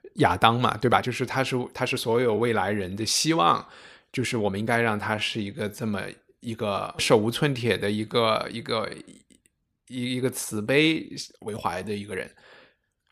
亚当嘛，对吧？就是他是他是所有未来人的希望，就是我们应该让他是一个这么一个手无寸铁的一个一个一一个慈悲为怀的一个人